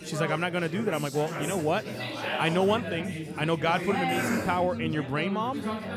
She's like, I'm not gonna do that. I'm like, Well, you know what? I know one thing. I know God put an amazing power in your brain, mom.